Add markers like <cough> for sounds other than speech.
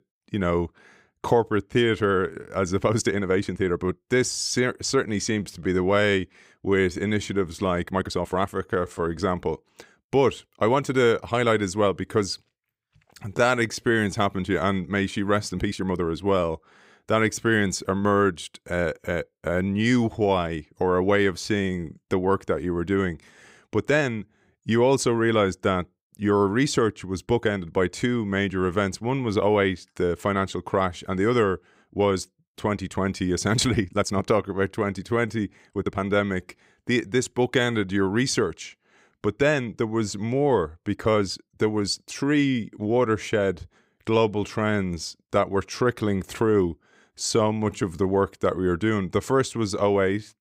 you know, corporate theatre as opposed to innovation theatre, but this ser- certainly seems to be the way with initiatives like microsoft for africa, for example but i wanted to highlight as well because that experience happened to you and may she rest in peace your mother as well that experience emerged a, a, a new why or a way of seeing the work that you were doing but then you also realized that your research was bookended by two major events one was 08 the financial crash and the other was 2020 essentially <laughs> let's not talk about 2020 with the pandemic the, this book ended your research but then there was more because there was three watershed global trends that were trickling through so much of the work that we were doing the first was 08